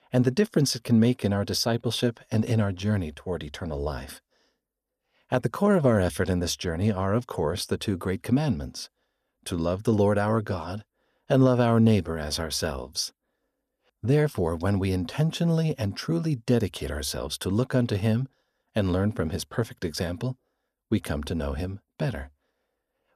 and the difference it can make in our discipleship and in our journey toward eternal life. At the core of our effort in this journey are, of course, the two great commandments, to love the Lord our God and love our neighbor as ourselves. Therefore, when we intentionally and truly dedicate ourselves to look unto him and learn from his perfect example, we come to know him better.